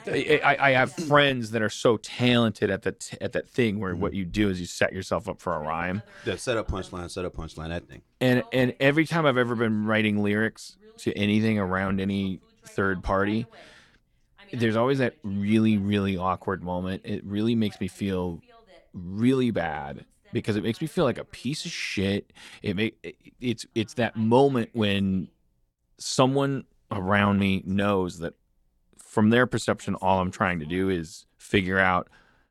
I, I have friends that are so talented at that at that thing where mm-hmm. what you do is you set yourself up for a rhyme. Yeah, set up punchline, set up punchline, that thing. And and every time I've ever been writing lyrics to anything around any third party, there's always that really really awkward moment. It really makes me feel really bad because it makes me feel like a piece of shit it, may, it it's it's that moment when someone around me knows that from their perception all i'm trying to do is figure out